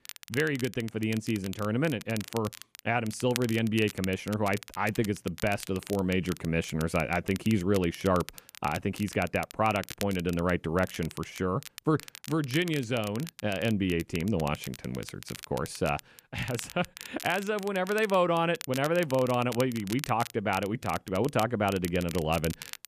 very good thing for the in-season tournament and for Adam Silver, the NBA commissioner, who I I think is the best of the four major commissioners. I, I think he's really sharp. Uh, I think he's got that product pointed in the right direction for sure. For Virginia's own uh, NBA team, the Washington Wizards, of course, uh, as of, as of whenever they vote on it, whenever they vote on it, we, we talked about it. We talked about it. We'll talk about it again at 11.